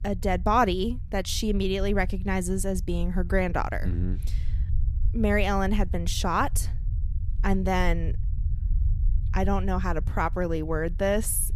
a dead body that she immediately recognizes as being her granddaughter. Mm-hmm. Mary Ellen had been shot, and then, I don't know how to properly word this.